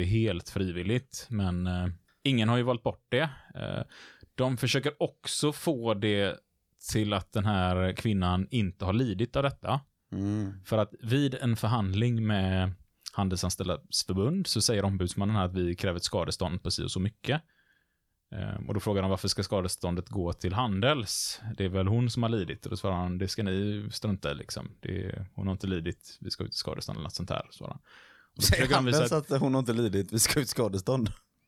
är helt frivilligt. Men ingen har ju valt bort det. De försöker också få det till att den här kvinnan inte har lidit av detta. Mm. För att vid en förhandling med Handelsanställdas så säger ombudsmannen här att vi kräver ett skadestånd på och så mycket. Ehm, och då frågar han varför ska skadeståndet gå till Handels? Det är väl hon som har lidit? Och då svarar han, det ska ni strunta i liksom. Hon har inte lidit, vi ska ut i skadestånd eller något sånt där. Säger då han, han, han att Hon har inte lidit, vi ska ut skadestånd.